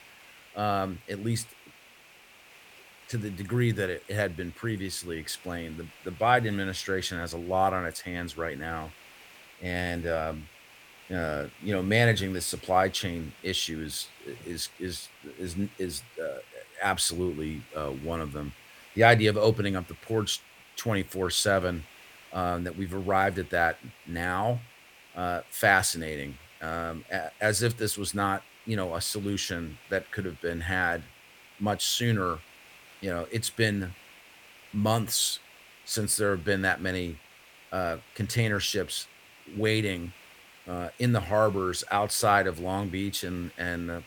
at least to the degree that it had been previously explained the The biden administration has a lot on its hands right now and um, uh, you know managing this supply chain issue is is is is, is uh, absolutely uh, one of them the idea of opening up the porch 24/7 um, that we've arrived at that now uh, fascinating um, a, as if this was not you know a solution that could have been had much sooner you know it's been months since there have been that many uh, container ships waiting uh, in the harbors outside of Long Beach and, and the